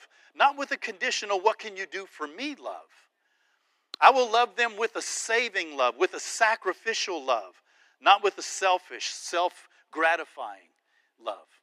not with a conditional, what can you do for me love? I will love them with a saving love, with a sacrificial love, not with a selfish, self gratifying love.